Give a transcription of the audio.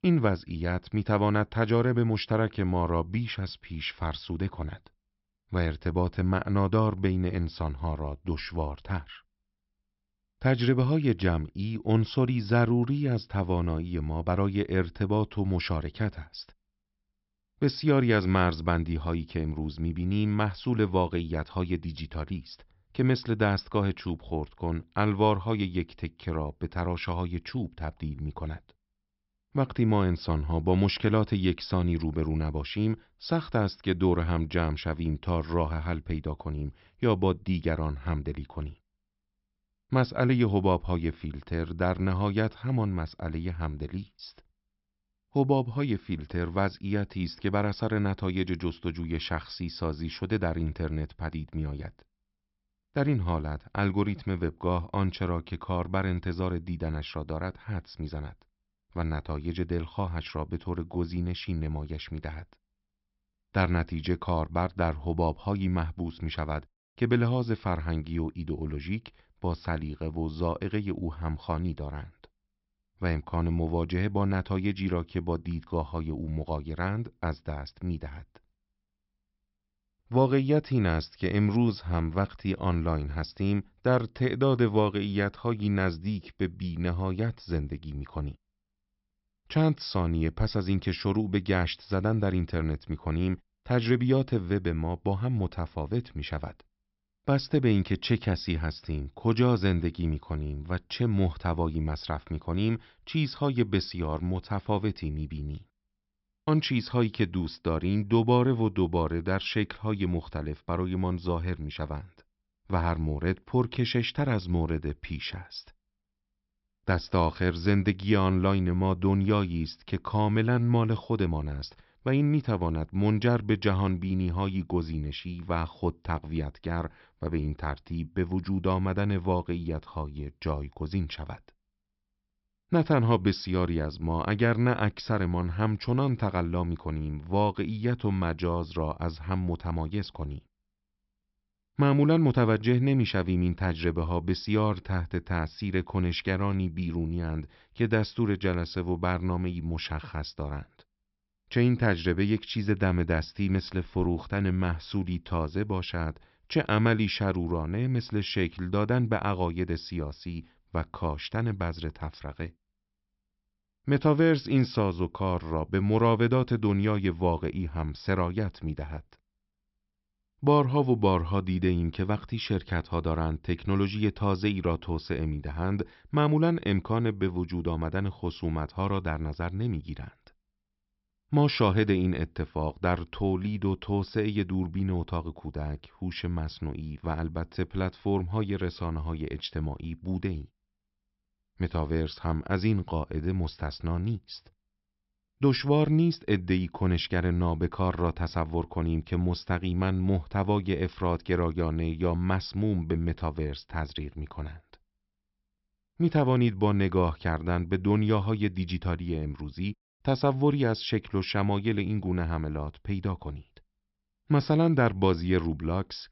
این وضعیت میتواند تجارب مشترک ما را بیش از پیش فرسوده کند و ارتباط معنادار بین انسانها را دشوارتر. تجربه های جمعی عنصری ضروری از توانایی ما برای ارتباط و مشارکت است. بسیاری از مرزبندی هایی که امروز میبینیم محصول واقعیت های دیجیتالی است که مثل دستگاه چوب خورد کن الوار یک تکه را به تراشه های چوب تبدیل می کند. وقتی ما انسان ها با مشکلات یکسانی روبرو نباشیم سخت است که دور هم جمع شویم تا راه حل پیدا کنیم یا با دیگران همدلی کنیم. مسئله حباب های فیلتر در نهایت همان مسئله همدلی است. حباب های فیلتر وضعیتی است که بر اثر نتایج جستجوی شخصی سازی شده در اینترنت پدید می آید. در این حالت، الگوریتم وبگاه آنچه را که کار بر انتظار دیدنش را دارد حدس می زند و نتایج دلخواهش را به طور گزینشی نمایش می دهد. در نتیجه کاربر در حباب هایی محبوس می شود که به لحاظ فرهنگی و ایدئولوژیک با سلیقه و زائقه او همخانی دارند و امکان مواجهه با نتایجی را که با دیدگاه های او مقایرند از دست می دهد. واقعیت این است که امروز هم وقتی آنلاین هستیم در تعداد واقعیت های نزدیک به بی نهایت زندگی می کنی. چند ثانیه پس از اینکه شروع به گشت زدن در اینترنت می کنیم تجربیات وب ما با هم متفاوت می شود. بسته به اینکه چه کسی هستیم، کجا زندگی می کنیم و چه محتوایی مصرف می کنیم، چیزهای بسیار متفاوتی می بینی. آن چیزهایی که دوست داریم دوباره و دوباره در شکلهای مختلف برایمان ظاهر می شوند و هر مورد پرکششتر از مورد پیش است. دست آخر زندگی آنلاین ما دنیایی است که کاملا مال خودمان است و این می تواند منجر به جهان بینی های گزینشی و خود تقویتگر و به این ترتیب به وجود آمدن واقعیت های جایگزین شود. نه تنها بسیاری از ما اگر نه اکثرمان همچنان تقلا می کنیم واقعیت و مجاز را از هم متمایز کنیم. معمولا متوجه نمی شویم این تجربه ها بسیار تحت تأثیر کنشگرانی بیرونی اند که دستور جلسه و برنامه مشخص دارند. چه این تجربه یک چیز دم دستی مثل فروختن محصولی تازه باشد چه عملی شرورانه مثل شکل دادن به عقاید سیاسی و کاشتن بذر تفرقه متاورز این ساز و کار را به مراودات دنیای واقعی هم سرایت می دهد. بارها و بارها دیده ایم که وقتی شرکت ها دارند تکنولوژی تازه ای را توسعه می دهند، معمولا امکان به وجود آمدن خصومت ها را در نظر نمی گیرند. ما شاهد این اتفاق در تولید و توسعه دوربین اتاق کودک، هوش مصنوعی و البته پلتفرم های رسانه های اجتماعی بوده ایم. متاورس هم از این قاعده مستثنا نیست. دشوار نیست ادعای کنشگر نابکار را تصور کنیم که مستقیما محتوای افراد گرایانه یا مسموم به متاورس تزریق می کنند. می توانید با نگاه کردن به دنیاهای دیجیتالی امروزی تصوری از شکل و شمایل این گونه حملات پیدا کنید. مثلا در بازی روبلاکس